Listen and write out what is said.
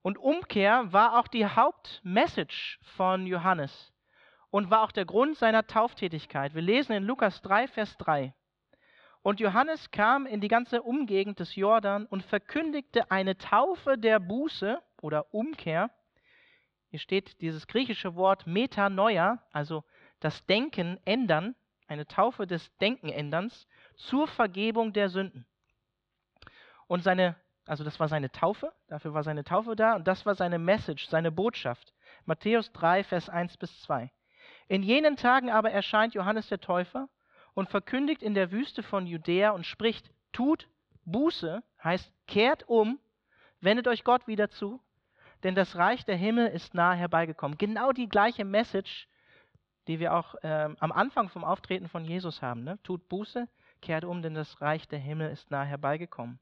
Und Umkehr war auch die Hauptmessage von Johannes und war auch der Grund seiner Tauftätigkeit. Wir lesen in Lukas 3, Vers 3. Und Johannes kam in die ganze Umgegend des Jordan und verkündigte eine Taufe der Buße oder Umkehr. Hier steht dieses griechische Wort meta also das Denken ändern, eine Taufe des Denken ändern zur Vergebung der Sünden. Und seine, also das war seine Taufe, dafür war seine Taufe da, und das war seine Message, seine Botschaft. Matthäus 3, Vers 1 bis 2. In jenen Tagen aber erscheint Johannes der Täufer und verkündigt in der Wüste von Judäa und spricht, tut Buße, heißt kehrt um, wendet euch Gott wieder zu. Denn das Reich der Himmel ist nahe herbeigekommen. Genau die gleiche Message, die wir auch ähm, am Anfang vom Auftreten von Jesus haben. Ne? Tut Buße, kehrt um, denn das Reich der Himmel ist nahe herbeigekommen.